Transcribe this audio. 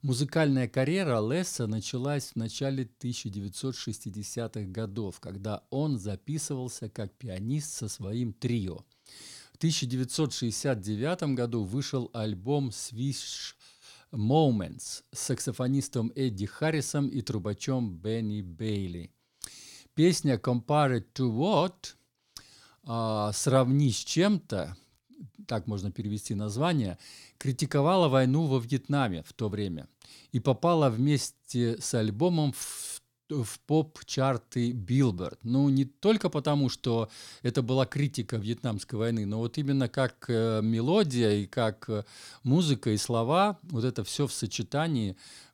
Музыкальная карьера Леса началась в начале 1960-х годов, когда он записывался как пианист со своим трио. 1969 году вышел альбом Swish Moments с саксофонистом Эдди Харрисом и трубачом Бенни Бейли. Песня Compared to What сравни с чем-то так можно перевести название критиковала войну во Вьетнаме в то время и попала вместе с альбомом в в поп-чарты Билберт. Ну, не только потому, что это была критика вьетнамской войны, но вот именно как мелодия, и как музыка, и слова, вот это все в сочетании,